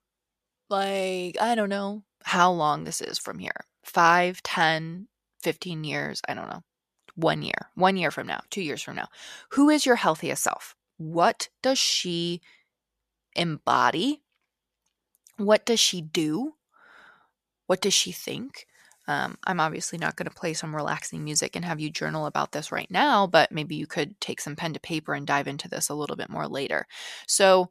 Like, I don't know how long this is from here. Five, 10, 15 years. I don't know. One year. One year from now. Two years from now. Who is your healthiest self? What does she embody? what does she do what does she think um, i'm obviously not going to play some relaxing music and have you journal about this right now but maybe you could take some pen to paper and dive into this a little bit more later so